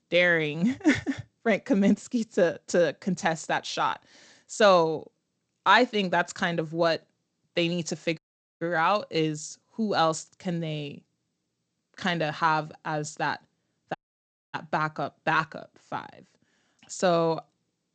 daring. Frank Kaminsky to to contest that shot, so I think that's kind of what they need to figure out is who else can they kind of have as that that backup backup five. So